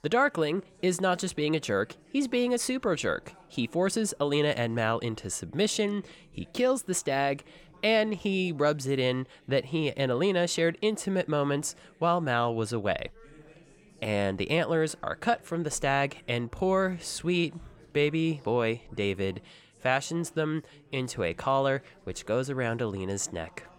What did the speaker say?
The Darkling is not just being a jerk, he's being a super jerk. He forces Alina and Mal into submission, he kills the stag, and he rubs it in that he and Alina shared intimate moments while Mal was away. And the antlers are cut from the stag, and poor, sweet baby boy David fashions them into a collar which goes around Alina's neck.